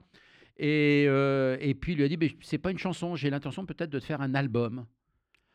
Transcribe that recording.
Et, euh, et puis il lui a dit bah, c'est pas une chanson. J'ai l'intention peut-être de te faire un album.